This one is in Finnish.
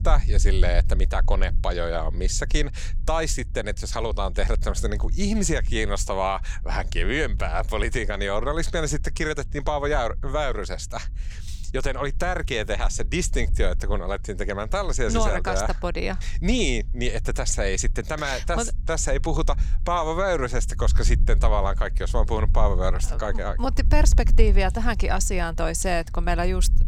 ja silleen, että mitä konepajoja on missäkin, tai sitten, että jos halutaan tehdä niin kuin ihmisiä kiinnostavaa, vähän kevyempää politiikan ja journalismia, niin ja sitten kirjoitettiin Paavo Väyrysestä. Joten oli tärkeää tehdä se distinktio, että kun alettiin tekemään tällaisia Nuora sisältöjä. podia. Niin, niin, että tässä ei sitten, tämä, Mut, tässä ei puhuta Paavo Väyrysestä, koska sitten tavallaan kaikki olisi vaan puhunut Paavo Väyrysestä kaiken m- aikaa. Mutta perspektiiviä tähänkin asiaan toi se, että kun meillä just